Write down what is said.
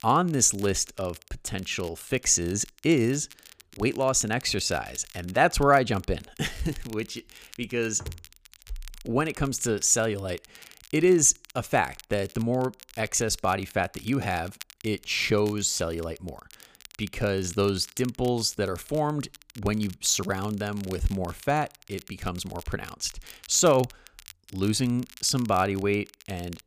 on this list of potential fixes is weight loss and exercise. And that's where I jump in, which, because when it comes to cellulite, it is a fact that the more excess body fat that you have, it shows cellulite more because those dimples that are formed, when you surround them with more fat, it becomes more pronounced. So losing some body weight and